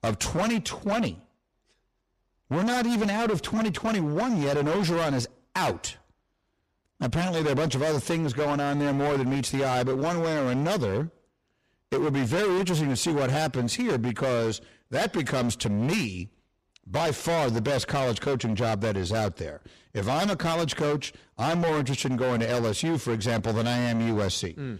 of 2020. We're not even out of 2021 yet, and Ogeron is out. Apparently, there are a bunch of other things going on there more than meets the eye, but one way or another, it will be very interesting to see what happens here because that becomes, to me, by far the best college coaching job that is out there. If I'm a college coach, I'm more interested in going to LSU, for example, than I am USC.